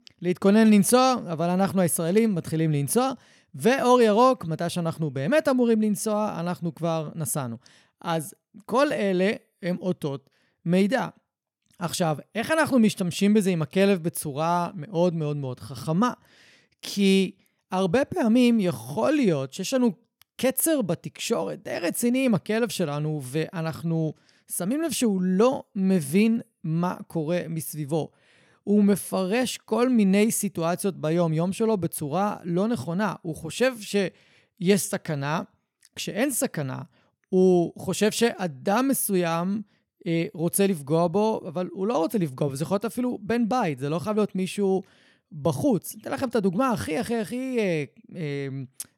להתכונן לנסוע, אבל אנחנו הישראלים מתחילים לנסוע, ואור ירוק, מתי שאנחנו באמת אמורים לנסוע, אנחנו כבר נסענו. אז כל אלה הם אותות מידע. עכשיו, איך אנחנו משתמשים בזה עם הכלב בצורה מאוד מאוד מאוד חכמה? כי הרבה פעמים יכול להיות שיש לנו קצר בתקשורת די רציני עם הכלב שלנו, ואנחנו שמים לב שהוא לא מבין מה קורה מסביבו. הוא מפרש כל מיני סיטואציות ביום-יום שלו בצורה לא נכונה. הוא חושב שיש סכנה, כשאין סכנה, הוא חושב שאדם מסוים אה, רוצה לפגוע בו, אבל הוא לא רוצה לפגוע בו. זה יכול להיות אפילו בן בית, זה לא חייב להיות מישהו בחוץ. אני אתן לכם את הדוגמה הכי-הכי-הכי אה, אה,